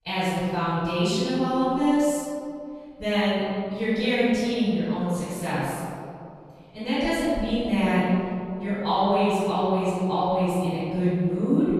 as the foundation of all of this, then you're guaranteeing your own success. And that doesn't mean that. You're always, always, always in a good mood.